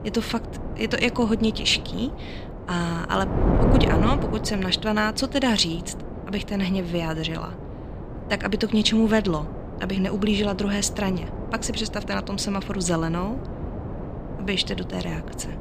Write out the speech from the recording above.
Je to fakt, je to jako hodně těžký, a, ale pokud ano, pokud jsem naštvaná, co teda říct, abych ten hněv vyjádřila? Tak, aby to k něčemu vedlo, abych neublížila druhé straně. Pak si představte na tom semaforu zelenou a běžte do té reakce.